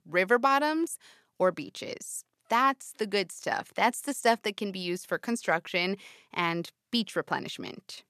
river bottoms or beaches. That's the good stuff. That's the stuff that can be used for construction and beach replenishment.